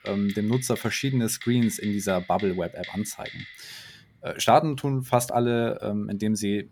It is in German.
dem Nutzer verschiedene Screens in dieser Bubble-Web-App anzeigen. Äh, starten tun fast alle, ähm, indem sie